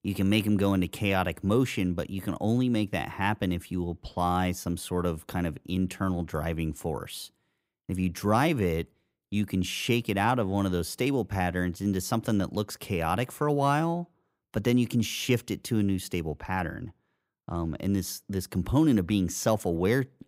you can make them go into chaotic motion, but you can only make that happen if you apply some sort of kind of internal driving force. If you drive it, you can shake it out of one of those stable patterns into something that looks chaotic for a while but then you can shift it to a new stable pattern um, and this, this component of being self-aware